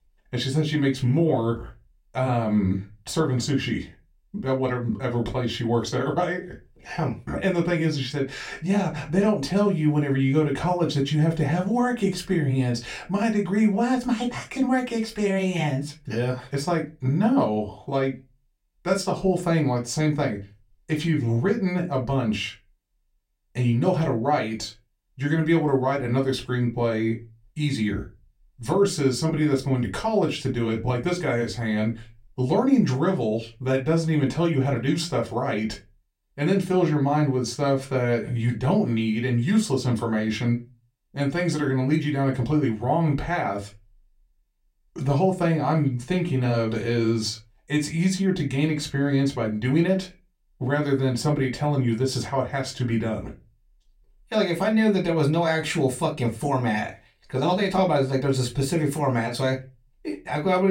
and she says she makes more um, serving sushi at whatever place she works at, right? And the thing is she said, Yeah, they don't tell you whenever you go to college that you have to have work experience. My degree was my back work experience. Yeah. It's like, no, like that's the whole thing, like the same thing. If you've written a bunch and you know how to write, you're gonna be able to write another screenplay easier versus somebody that's going to college to do it, like this guy's hand Learning drivel that doesn't even tell you how to do stuff right and then fills your mind with stuff that you don't need and useless information and things that are going to lead you down a completely wrong path. The whole thing I'm thinking of is it's easier to gain experience by doing it rather than somebody telling you this is how it has to be done. Yeah, like if I knew that there was no actual fucking format, because all they talk about is like there's a specific format. So I. I probably